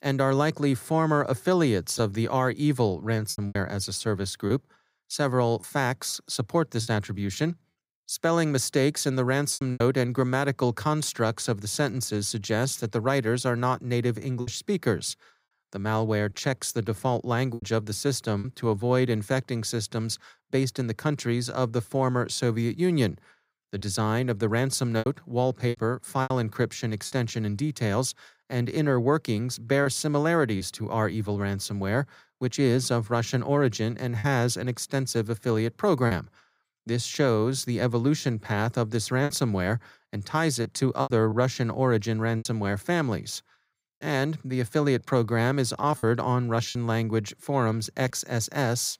and are likely former affiliates of the R Evil ransomware as a service group. Several facts support this attribution. Spelling mistakes in the ransom note and grammatical constructs of the sentences suggest that the writers are not native English speakers. The malware checks the default language of the system to avoid infecting systems based in the countries of the former Soviet Union. The design of the ransom note, wallpaper, file encryption extension and details, and inner workings bear similarities to our evil ransomware, which is of Russian origin and has an extensive affiliate program. This shows the evolution path of this ransomware and ties it to other Russian origin ransomware families. And the affiliate program is offered on Russian language forums XSS